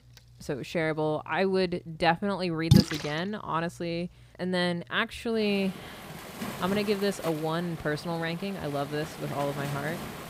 So shareable. I would definitely read this again, honestly. And then actually, I'm going to give this a one personal ranking. I love this with all of my heart.